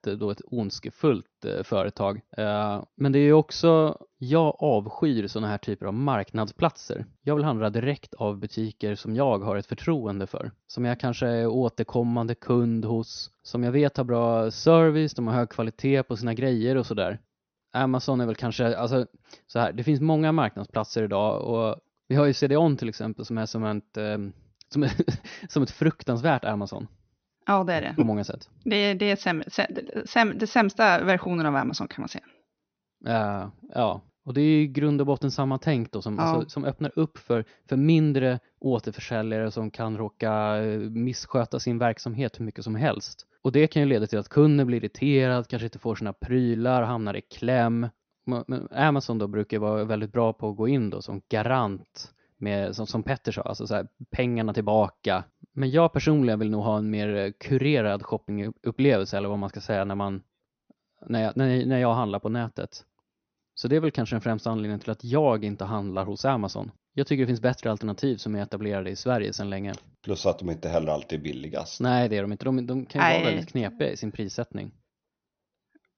då ett ondskefullt företag. Men det är ju också, jag avskyr sådana här typer av marknadsplatser. Jag vill handla direkt av butiker som jag har ett förtroende för. Som jag kanske är återkommande kund hos. Som jag vet har bra service, de har hög kvalitet på sina grejer och sådär. Amazon är väl kanske, alltså så här. det finns många marknadsplatser idag och vi har ju CD-ON till exempel som är som ett, som, som ett fruktansvärt Amazon. Ja, det är det. På många sätt. Det, det är säm- säm- den sämsta versionen av Amazon, kan man säga. Uh, ja, och det är i grund och botten samma tänk då, som, uh. alltså, som öppnar upp för, för mindre återförsäljare, som kan råka missköta sin verksamhet hur mycket som helst. Och det kan ju leda till att kunden blir irriterad, kanske inte får sina prylar, hamnar i kläm. Men Amazon då brukar ju vara väldigt bra på att gå in då, som garant, med, som, som Petter sa, alltså så här, pengarna tillbaka. Men jag personligen vill nog ha en mer kurerad shoppingupplevelse, eller vad man ska säga, när, man, när, jag, när, jag, när jag handlar på nätet. Så det är väl kanske en främsta anledningen till att jag inte handlar hos Amazon. Jag tycker det finns bättre alternativ som är etablerade i Sverige sedan länge. Plus att de inte heller alltid är billigast. Nej, det är de inte. De, de kan ju Nej. vara väldigt knepiga i sin prissättning.